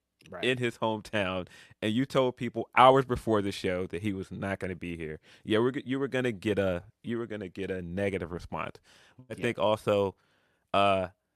Right. In his hometown, and you told people hours before the show that he was not going to be here. Yeah, we we're, you were going to get a you were going to get a negative response. I yeah. think also, uh,